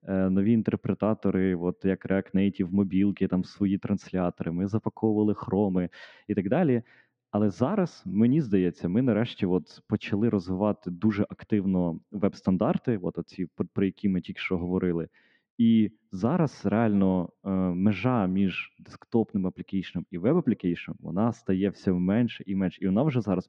е, нові інтерпретатори, от, як React в мобілки, там свої транслятори. Ми запаковували хроми і так далі. Але зараз, мені здається, ми нарешті от, почали розвивати дуже активно веб-стандарти, ці про які ми тільки що говорили. И сейчас, реально, э, межа между десктопным апликейшем и веб-апликейшеном у нас стоит все меньше и меньше. И она уже зараз